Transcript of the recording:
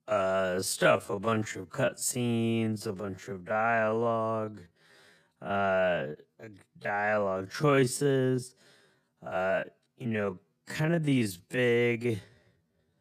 stuff, a bunch of cutscenes, a bunch of dialogue, uh, dialogue choices. Uh, you know, kind of these big